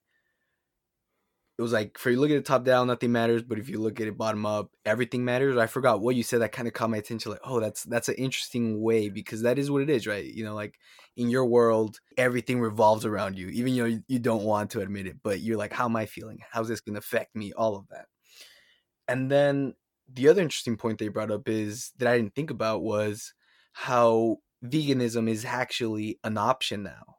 it was like for you look at it top down, nothing matters, but if you look at it bottom up, everything matters. I forgot what you said. That kind of caught my attention. Like, oh, that's that's an interesting way because that is what it is, right? You know, like in your world, everything revolves around you, even though know, you don't want to admit it. But you're like, How am I feeling? How's this gonna affect me? All of that. And then the other interesting point they brought up is that I didn't think about was how veganism is actually an option now.